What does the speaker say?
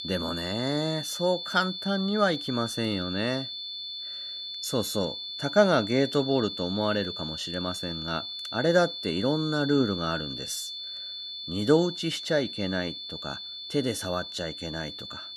でもねそう簡単にはいきませんよね。そう,そうたかがゲートボールと思われるかもしれませんがあれだっていろんなルールがあるんです二度打ちしちゃいけないとか手で触っちゃいけないとか